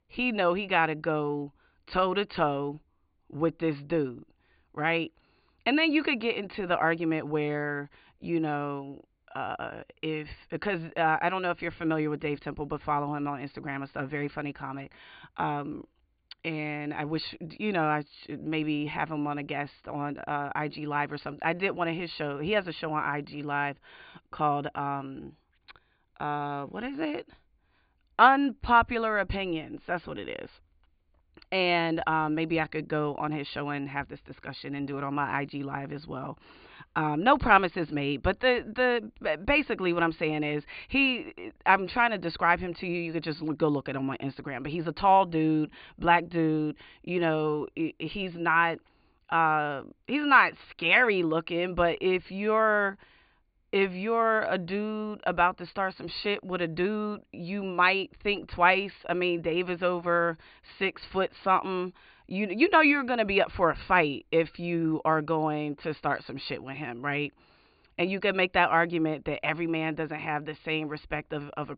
he know he gotta go toe-to-toe with this dude right and then you could get into the argument where you know uh if because uh, I don't know if you're familiar with Dave Temple, but follow him on Instagram. It's a very funny comic. Um and I wish you know, I should maybe have him on a guest on uh IG Live or something. I did one of his shows. He has a show on IG Live called um uh what is it? Unpopular Opinions. That's what it is. And um, maybe I could go on his show and have this discussion and do it on my IG live as well. Um, no promises made, but the the basically what I'm saying is he. I'm trying to describe him to you. You could just go look at him on my Instagram. But he's a tall dude, black dude. You know, he's not uh, he's not scary looking. But if you're if you're a dude about to start some shit with a dude, you might think twice. I mean, Dave is over six foot something. You you know you're gonna be up for a fight if you are going to start some shit with him, right? And you can make that argument that every man doesn't have the same respect of, of a